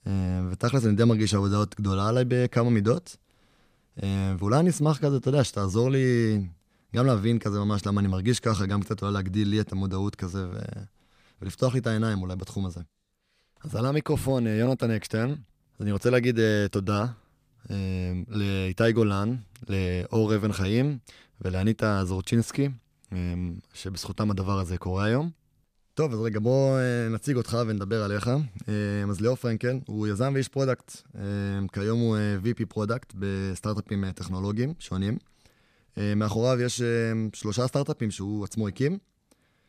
Ee, ותכלס אני די מרגיש שהמודעות גדולה עליי בכמה מידות, ee, ואולי אני אשמח כזה, אתה יודע, שתעזור לי גם להבין כזה ממש למה אני מרגיש ככה, גם קצת אולי להגדיל לי את המודעות כזה ו... ולפתוח לי את העיניים אולי בתחום הזה. אז על המיקרופון, יונתן אקשטיין, אני רוצה להגיד uh, תודה uh, לאיתי גולן, לאור אבן חיים ולאניתה זורצ'ינסקי, um, שבזכותם הדבר הזה קורה היום. טוב, אז רגע, בוא נציג אותך ונדבר עליך. אז ליאור פרנקל, הוא יזם ואיש פרודקט. כיום הוא VP פרודקט בסטארט-אפים טכנולוגיים שונים. מאחוריו יש שלושה סטארט-אפים שהוא עצמו הקים.